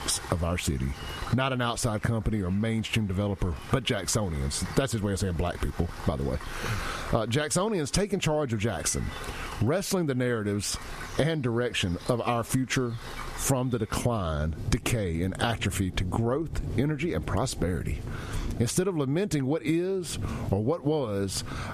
of our city not an outside company or mainstream developer but jacksonians that's his way of saying black people by the way uh, jacksonians taking charge of jackson wrestling the narratives and direction of our future from the decline decay and atrophy to growth energy and prosperity instead of lamenting what is or what was